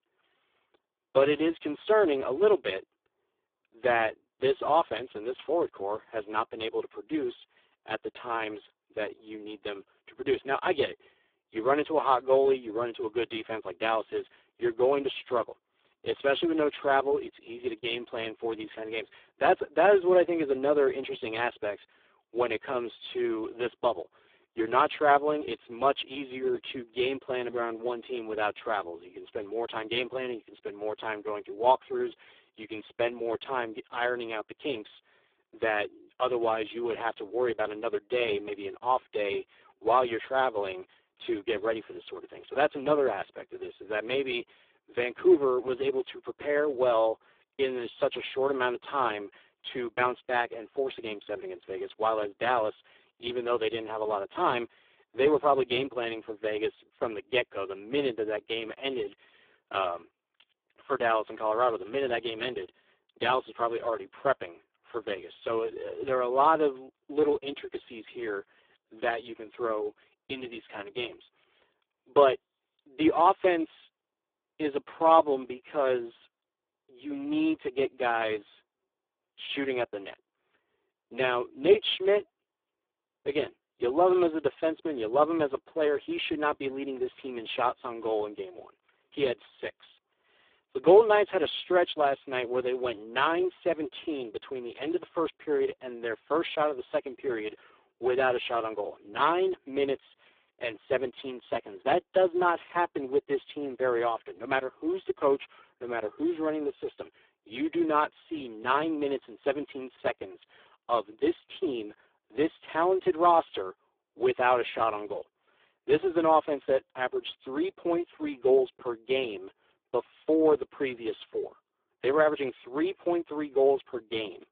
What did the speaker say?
But it is concerning a little bit that this offense and this forward core has not been able to produce at the times that you need them to produce. Now, I get it. You run into a hot goalie, you run into a good defense like Dallas is, you're going to struggle. Especially with no travel it's easy to game plan for these kind of games that's that is what I think is another interesting aspect when it comes to this bubble you 're not traveling it's much easier to game plan around one team without travel. You can spend more time game planning you can spend more time going through walkthroughs. you can spend more time ironing out the kinks that otherwise you would have to worry about another day, maybe an off day while you're traveling to get ready for this sort of thing so that's another aspect of this is that maybe Vancouver was able to prepare well in such a short amount of time to bounce back and force a game seven against Vegas. While as Dallas, even though they didn't have a lot of time, they were probably game planning for Vegas from the get go. The minute that that game ended um, for Dallas and Colorado, the minute that game ended, Dallas was probably already prepping for Vegas. So uh, there are a lot of little intricacies here that you can throw into these kind of games. But the offense. Is a problem because you need to get guys shooting at the net. Now, Nate Schmidt, again, you love him as a defenseman. You love him as a player. He should not be leading this team in shots on goal in game one. He had six. The Golden Knights had a stretch last night where they went nine seventeen between the end of the first period and their first shot of the second period without a shot on goal. Nine minutes and 17 seconds that does not happen with this team very often no matter who's the coach no matter who's running the system you do not see 9 minutes and 17 seconds of this team this talented roster without a shot on goal this is an offense that averaged 3.3 goals per game before the previous four they were averaging 3.3 goals per game